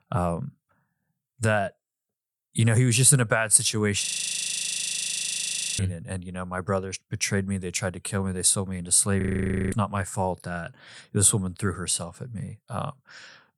um that you know he was just in a bad situation what i mean and, and you know my brothers betrayed me they tried to kill me they sold me into slavery not my fault that this woman threw herself at me um,